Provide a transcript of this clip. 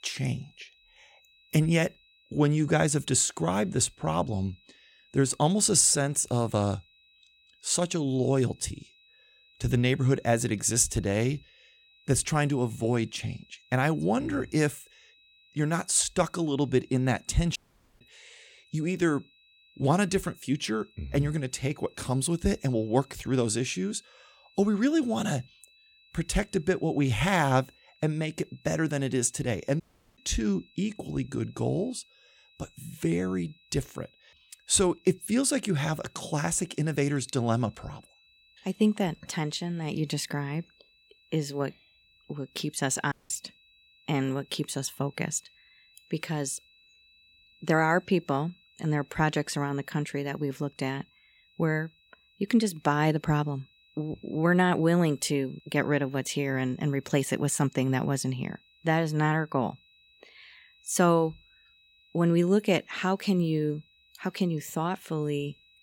change. And yet when you guys have described this problem, there's almost a sense of a, such a loyalty. To the neighborhood as it exists today, that's trying to avoid change. And I wonder if you're not stuck a little bit in that tension you either want a different future mm-hmm. and you're going to take what comes with it and we'll work through those issues, or we really want to protect a bit what we have and make it better than it is today. And are two equally good goals, but very different. So it feels like you have a classic innovator's dilemma problem. I think that tension that you described is what, what keeps us honest and what keeps us focused because there are people and there are projects around the country that we've looked at where you can just buy the problem. We're not willing to get rid of what's here and, and replace it with something that wasn't here. That is not our goal. So when we look at how can you, how can you thoughtfully